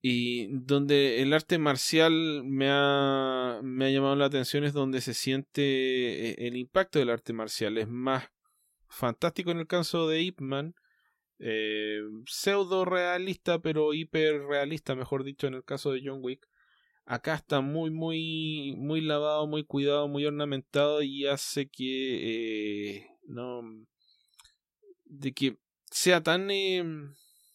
y donde el arte marcial me ha, me ha llamado la atención es donde se siente el impacto del arte marcial es más fantástico en el caso de Ip eh, pseudo realista pero hiper realista mejor dicho en el caso de John Wick acá está muy muy muy lavado muy cuidado muy ornamentado y hace que eh, no de que sea tan